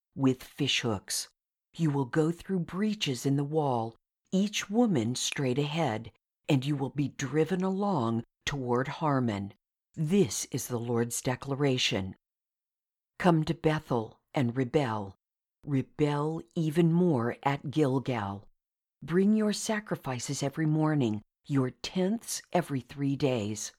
with fish hooks. You will go through breaches in the wall, each woman straight ahead, and you will be driven along. Toward Harmon, this is the Lord's declaration. Come to Bethel and rebel, rebel even more at Gilgal. bring your sacrifices every morning, your tenths every three days.